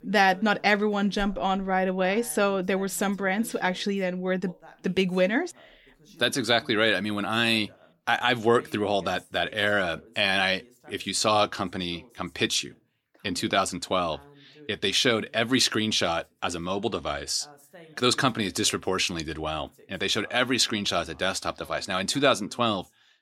that not everyone jumped on right away so there were some brands who actually then were the the big winners that's exactly right i mean when i, I i've worked through all that that era and i if you saw a company come pitch you in 2012 if they showed every screenshot as a mobile device those companies disproportionately did well and if they showed every screenshot as a desktop device now in